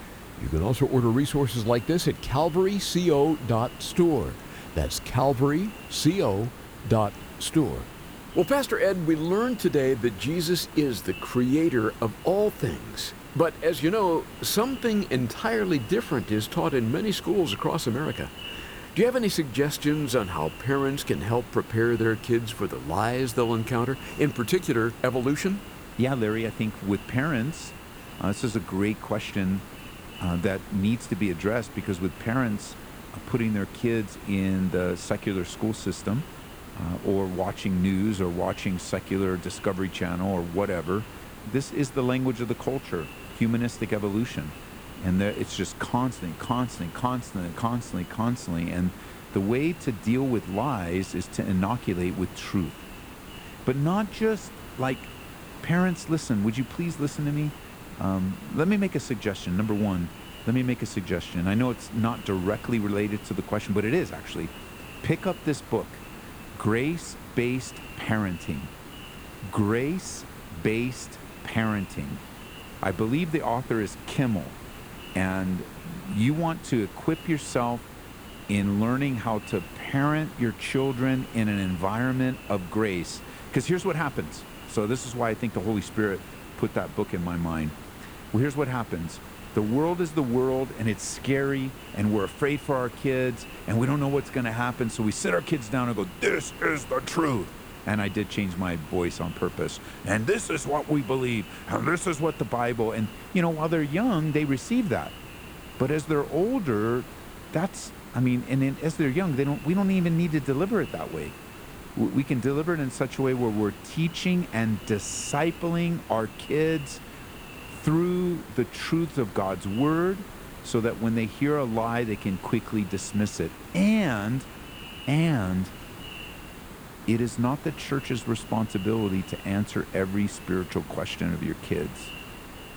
You can also order resources like this at calvaryco.store. That's calvaryco.store. Well, Pastor Ed, we learned today that Jesus is the creator of all things, but as you know, something entirely different is taught in many schools across America. Do you have any suggestions on how parents can help prepare their kids for the lies they'll encounter, in particular evolution? Yeah, Larry, I think with parents, uh, this is a great question uh, that needs to be addressed because with parents uh, putting their kids in the secular school system uh, or watching news or watching secular discovery channel or whatever, this is the language of the culture, humanistic evolution, and there, it's just constantly, constant, constantly, constantly, constantly, and the way to deal with lies is to inoculate with truth, but not just like... Parents, listen, would you please listen to me? Um, let me make a suggestion. Number one, let me make a suggestion. I know it's not directly related to the question, but it is actually. Pick up this book, Grace Based Parenting. Grace Based Parenting. I believe the author is Kimmel. And you want to equip yourself in learning how to parent your children in an environment of grace. Because here's what happens. So this is why I think the Holy Spirit put that book in my mind. Well, here's what happens: the world is the world, and it's scary, and we're afraid for our kids, and we don't know what's going to happen. So we sit our kids down and go, "This is the truth," and I did change my voice on purpose. And this is what we believe, and this is what the Bible. And you know, while they're young, they receive that, but as they're older, that's I mean, and as they're young, they don't we don't even need to deliver it that way we can deliver it in such a way where we're teaching and discipling our kids through the truths of god's word so that when they hear a lie they can quickly dismiss it and and it is not the church's responsibility to answer every spiritual question of your kids